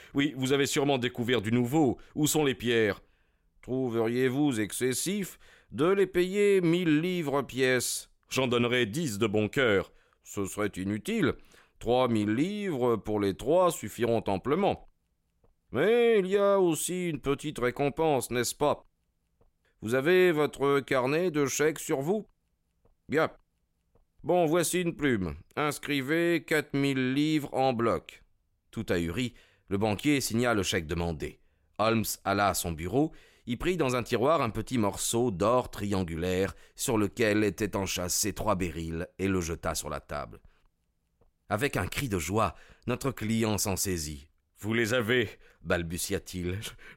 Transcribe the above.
Oui, vous avez sûrement découvert du nouveau. Où sont les pierres Trouveriez-vous excessif de les payer mille livres pièces. J'en donnerai dix de bon cœur. Ce serait inutile. Trois mille livres pour les trois suffiront amplement. Mais il y a aussi une petite récompense, n'est ce pas? Vous avez votre carnet de chèques sur vous? Bien. Bon, voici une plume. Inscrivez quatre mille livres en bloc. Tout ahuri, le banquier signa le chèque demandé. Holmes alla à son bureau, y prit dans un tiroir un petit morceau d'or triangulaire sur lequel étaient enchassés trois bérils, et le jeta sur la table. Avec un cri de joie, notre client s'en saisit. Vous les avez, balbutia t-il,